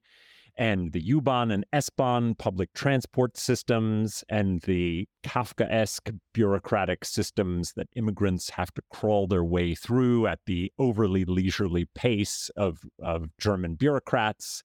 And the U-Bahn and S-Bahn public transport systems, and the Kafkaesque bureaucratic systems that immigrants have to crawl their way through at the overly leisurely pace of, of German bureaucrats.